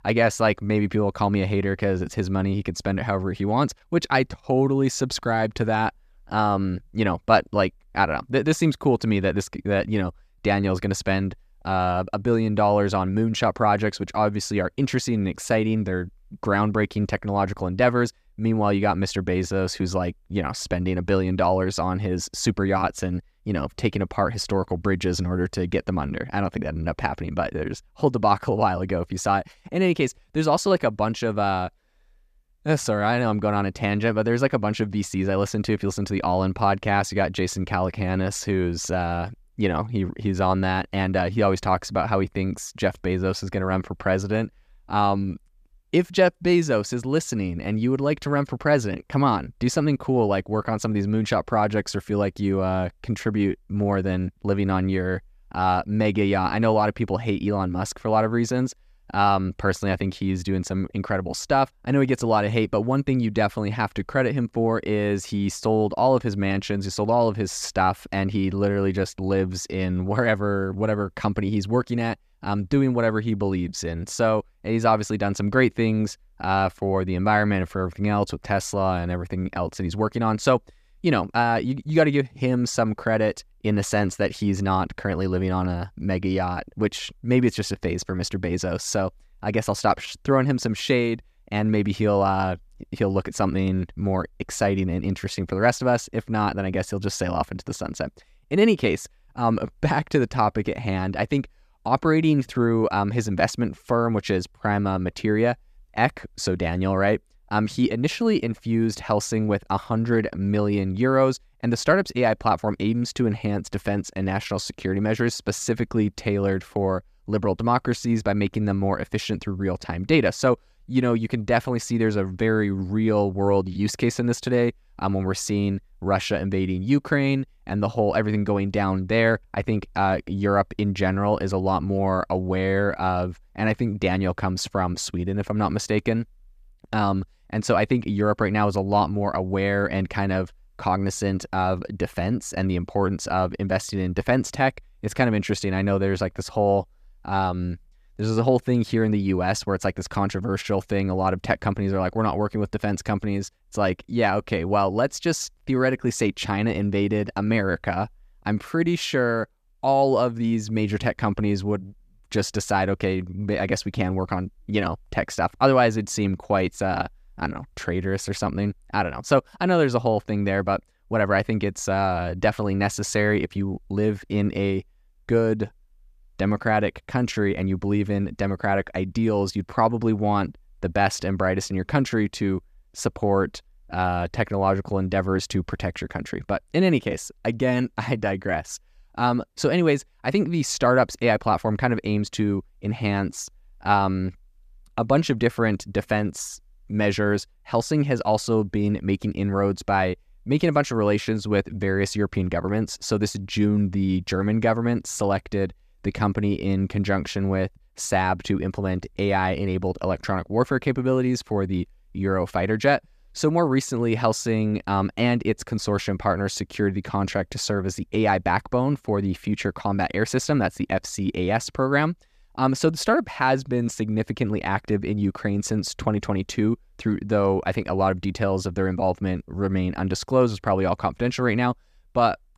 i guess like maybe people call me a hater because it's his money he can spend it however he wants which i totally subscribe to that um you know but like i don't know this seems cool to me that this that you know daniel's gonna spend a uh, billion dollars on moonshot projects which obviously are interesting and exciting they're groundbreaking technological endeavors meanwhile you got mr bezos who's like you know spending a billion dollars on his super yachts and you know taking apart historical bridges in order to get them under i don't think that ended up happening but there's a whole debacle a while ago if you saw it in any case there's also like a bunch of uh sorry i know i'm going on a tangent but there's like a bunch of vcs i listen to if you listen to the all in podcast you got jason calacanis who's uh you know, he, he's on that, and uh, he always talks about how he thinks Jeff Bezos is going to run for president. Um, if Jeff Bezos is listening and you would like to run for president, come on, do something cool like work on some of these moonshot projects or feel like you uh, contribute more than living on your uh, mega yacht. I know a lot of people hate Elon Musk for a lot of reasons um personally i think he's doing some incredible stuff i know he gets a lot of hate but one thing you definitely have to credit him for is he sold all of his mansions he sold all of his stuff and he literally just lives in wherever whatever company he's working at um doing whatever he believes in so and he's obviously done some great things uh for the environment and for everything else with tesla and everything else that he's working on so you know uh you, you got to give him some credit in the sense that he's not currently living on a mega yacht, which maybe it's just a phase for Mr. Bezos. So I guess I'll stop sh- throwing him some shade, and maybe he'll uh, he'll look at something more exciting and interesting for the rest of us. If not, then I guess he'll just sail off into the sunset. In any case, um, back to the topic at hand, I think operating through um, his investment firm, which is Prima Materia, EC, so Daniel, right? Um, he initially infused Helsing with 100 million euros, and the startup's AI platform aims to enhance defense and national security measures specifically tailored for liberal democracies by making them more efficient through real time data. So, you know, you can definitely see there's a very real world use case in this today. Um, when we're seeing Russia invading Ukraine and the whole everything going down there, I think uh, Europe in general is a lot more aware of, and I think Daniel comes from Sweden, if I'm not mistaken. Um, and so I think Europe right now is a lot more aware and kind of cognizant of defense and the importance of investing in defense tech it's kind of interesting i know there's like this whole um there's a whole thing here in the us where it's like this controversial thing a lot of tech companies are like we're not working with defense companies it's like yeah okay well let's just theoretically say china invaded america i'm pretty sure all of these major tech companies would just decide okay i guess we can work on you know tech stuff otherwise it'd seem quite uh, I don't know, traitorous or something. I don't know. So I know there's a whole thing there, but whatever. I think it's uh, definitely necessary if you live in a good democratic country and you believe in democratic ideals. You'd probably want the best and brightest in your country to support uh, technological endeavors to protect your country. But in any case, again, I digress. Um, so, anyways, I think the startups AI platform kind of aims to enhance um, a bunch of different defense measures helsing has also been making inroads by making a bunch of relations with various european governments so this june the german government selected the company in conjunction with sab to implement ai-enabled electronic warfare capabilities for the eurofighter jet so more recently helsing um, and its consortium partners secured the contract to serve as the ai backbone for the future combat air system that's the fcas program um, so the startup has been significantly active in Ukraine since 2022. Through though I think a lot of details of their involvement remain undisclosed. It's probably all confidential right now. But